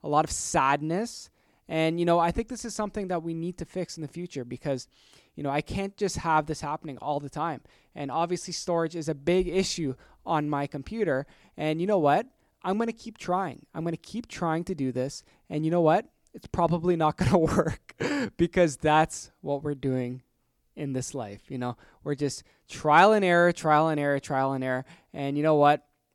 a lot of sadness. And, you know, I think this is something that we need to fix in the future because, you know, I can't just have this happening all the time. And obviously, storage is a big issue on my computer. And, you know what? I'm going to keep trying. I'm going to keep trying to do this. And, you know what? It's probably not going to work because that's what we're doing in this life. You know, we're just trial and error, trial and error, trial and error. And, you know what?